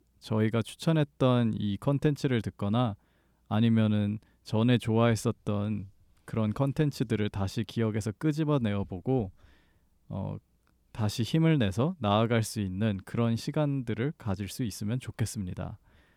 저희가 추천했던 이 컨텐츠를 듣거나 아니면은 전에 좋아했었던 그런 컨텐츠들을 다시 기억에서 끄집어내어 보고 어, 다시 힘을 내서 나아갈 수 있는 그런 시간들을 가질 수 있으면 좋겠습니다.